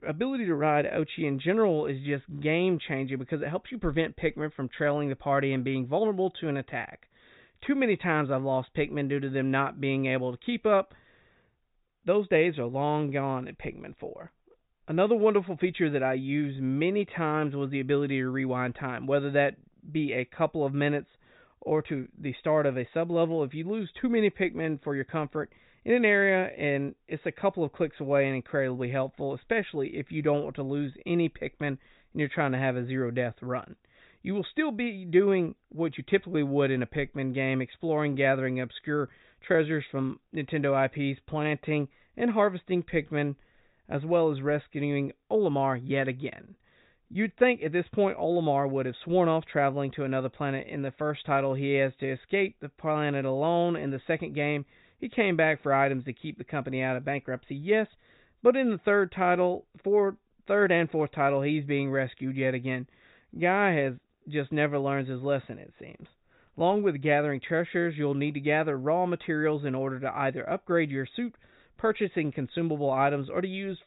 ability to ride Ochi in general is just game changing because it helps you prevent Pikmin from trailing the party and being vulnerable to an attack. Too many times I've lost Pikmin due to them not being able to keep up. Those days are long gone at Pikmin 4. Another wonderful feature that I use many times was the ability to rewind time, whether that be a couple of minutes or to the start of a sublevel. If you lose too many Pikmin for your comfort in an area, and it's a couple of clicks away and incredibly helpful, especially if you don't want to lose any Pikmin and you're trying to have a zero death run, you will still be doing what you typically would in a Pikmin game exploring, gathering obscure treasures from Nintendo IPs, planting, and harvesting Pikmin. As well as rescuing Olimar yet again, you'd think at this point Olimar would have sworn off traveling to another planet. In the first title, he has to escape the planet alone. In the second game, he came back for items to keep the company out of bankruptcy. Yes, but in the third title, fourth, third and fourth title, he's being rescued yet again. Guy has just never learns his lesson. It seems. Along with gathering treasures, you'll need to gather raw materials in order to either upgrade your suit. Purchasing consumable items or to use